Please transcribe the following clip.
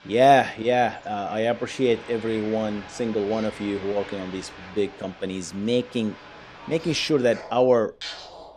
yeah, yeah, uh, I appreciate every single one of you who working on these big companies, making making sure that our